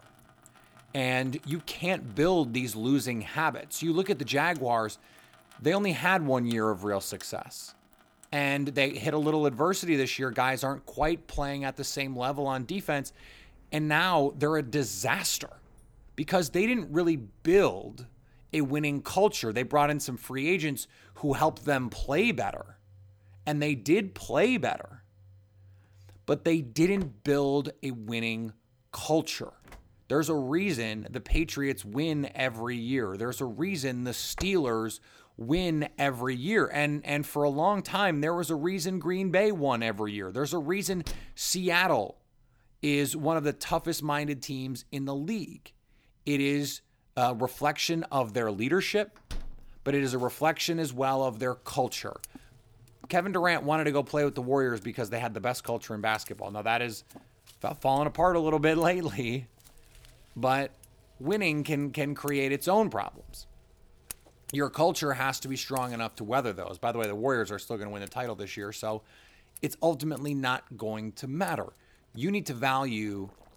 And you can't build these losing habits. You look at the Jaguars, they only had one year of real success. And they hit a little adversity this year. Guys aren't quite playing at the same level on defense. And now they're a disaster because they didn't really build a winning culture. They brought in some free agents who helped them play better. And they did play better, but they didn't build a winning culture. There's a reason the Patriots win every year. There's a reason the Steelers win every year. And, and for a long time, there was a reason Green Bay won every year. There's a reason Seattle is one of the toughest minded teams in the league. It is a reflection of their leadership, but it is a reflection as well of their culture. Kevin Durant wanted to go play with the Warriors because they had the best culture in basketball. Now, that is falling apart a little bit lately, but winning can, can create its own problems. Your culture has to be strong enough to weather those. By the way, the Warriors are still going to win the title this year, so it's ultimately not going to matter. You need to value